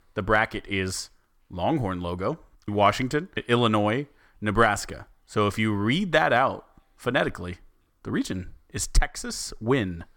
the bracket is Longhorn logo, Washington, Illinois, Nebraska. So, if you read that out phonetically, the region is Texas win.